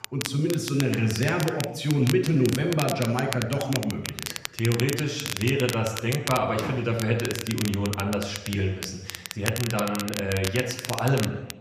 und zumindest so eine Reserveoption Mitte November Jamaika doch noch möglich ist. Theoretisch wäre das denkbar, aber ich finde, dafür hätte es die Union anders spielen müssen. Sie hätten dann äh, jetzt vor allem